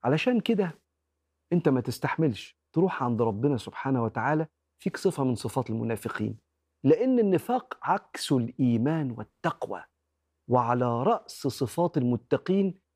علشان كده أنت ما تستحملش تروح عند ربنا سبحانه وتعالى فيك صفة من صفات المنافقين لأن النفاق عكس الإيمان والتقوى وعلى رأس صفات المتقين